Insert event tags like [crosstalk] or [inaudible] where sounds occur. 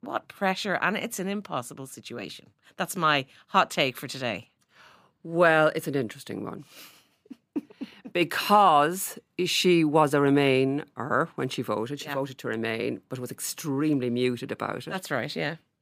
what pressure? And it's an impossible situation. That's my hot take for today. Well, it's an interesting one [laughs] because she was a Remainer when she voted. She yeah. voted to remain, but was extremely muted about it. That's right, yeah.